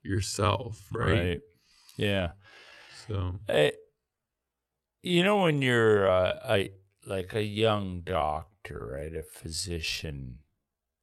yourself? Right. right. Yeah. So, I, you know, when you're a, a, like a young doctor, right, a physician,